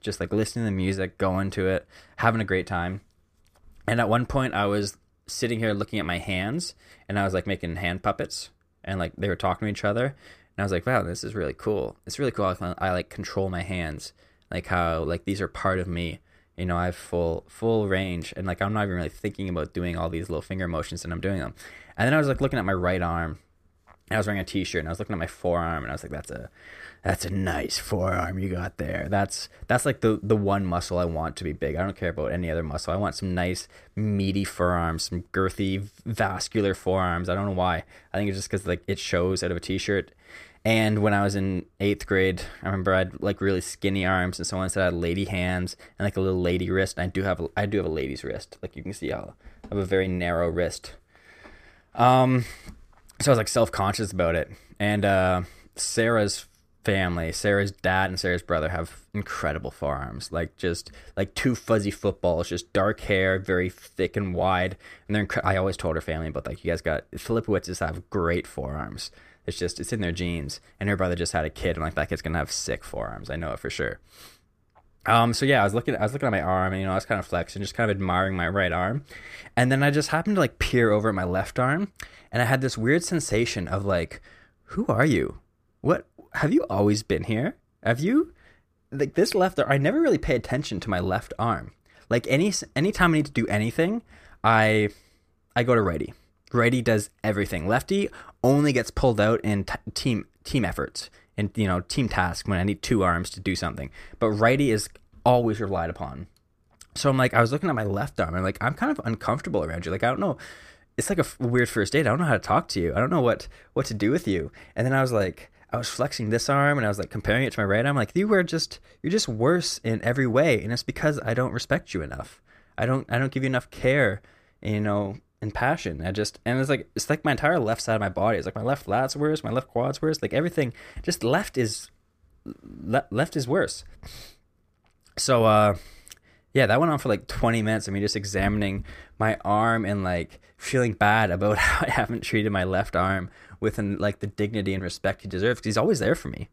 just like listening to the music, going to it, having a great time. And at one point I was sitting here looking at my hands and I was like making hand puppets and like they were talking to each other. And I was like, wow, this is really cool. It's really cool how I like control my hands, like how like these are part of me. You know, I have full full range and like I'm not even really thinking about doing all these little finger motions and I'm doing them. And then I was like looking at my right arm I was wearing a T-shirt and I was looking at my forearm and I was like, "That's a, that's a nice forearm you got there. That's that's like the the one muscle I want to be big. I don't care about any other muscle. I want some nice meaty forearms, some girthy vascular forearms. I don't know why. I think it's just because like it shows out of a T-shirt. And when I was in eighth grade, I remember I had like really skinny arms and someone said I had lady hands and like a little lady wrist. And I do have a, I do have a lady's wrist. Like you can see, I have a very narrow wrist. Um. So I was, like, self-conscious about it, and uh, Sarah's family, Sarah's dad and Sarah's brother have incredible forearms, like, just, like, two fuzzy footballs, just dark hair, very thick and wide, and they inc- I always told her family, but, like, you guys got, Filippowitzes have great forearms, it's just, it's in their genes, and her brother just had a kid, and, like, that kid's gonna have sick forearms, I know it for sure. Um, so yeah, I was, looking, I was looking. at my arm. And, you know, I was kind of flexing, just kind of admiring my right arm, and then I just happened to like peer over at my left arm, and I had this weird sensation of like, who are you? What have you always been here? Have you, like, this left? I never really pay attention to my left arm. Like any any time I need to do anything, I I go to righty. Righty does everything. Lefty only gets pulled out in t- team team efforts. And you know, team task when I need two arms to do something, but righty is always relied upon. So I'm like, I was looking at my left arm, and I'm like, I'm kind of uncomfortable around you. Like, I don't know. It's like a f- weird first date. I don't know how to talk to you. I don't know what what to do with you. And then I was like, I was flexing this arm, and I was like comparing it to my right arm. Like, you were just you're just worse in every way, and it's because I don't respect you enough. I don't I don't give you enough care, you know. And passion, I just and it's like it's like my entire left side of my body. It's like my left lats worse, my left quads worse. Like everything, just left is, le- left is worse. So uh, yeah, that went on for like twenty minutes. I mean, just examining my arm and like feeling bad about how I haven't treated my left arm with like the dignity and respect he deserves. He's always there for me.